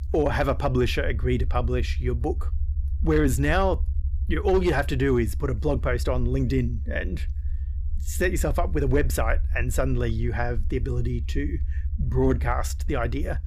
or have a publisher agree to publish your book. Whereas now. All you have to do is put a blog post on LinkedIn and set yourself up with a website, and suddenly you have the ability to broadcast the idea